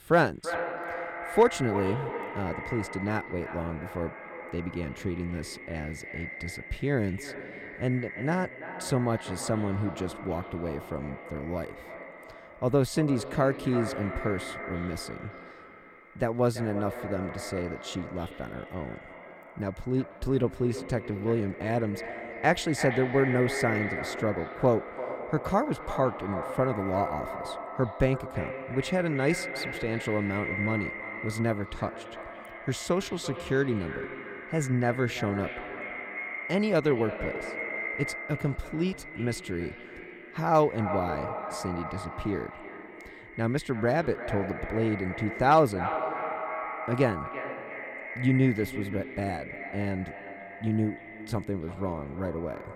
friends. fortunately uh, the police did not wait long before they began treating this as a disappearance and not so much as someone who just walked away from their life although cindy's car keys and purse were missing that wasn't enough for them to say that she left on her own now toledo police detective william adams actually said there were no signs of a struggle quote her car was parked in front of the law office her bank account which had a nice substantial amount of money was never touched her social security number has never shown up. any other workplace it's a complete mystery. How and Why Cindy Disappeared. Now mr Rabbit told the Blade in 2000: again, you knew this was bad, and you knew something was wrong right away.